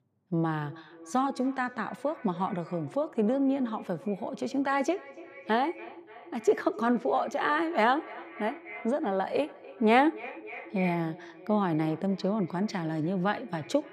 Mà do chúng ta tạo phước mà họ được hưởng phước Thì đương nhiên họ phải phù hộ cho chúng ta chứ Đấy chứ không còn phụ hộ cho ai phải không đấy rất là lợi ích yeah. nhé yeah. câu hỏi này tâm chứa còn quán trả lời như vậy và chúc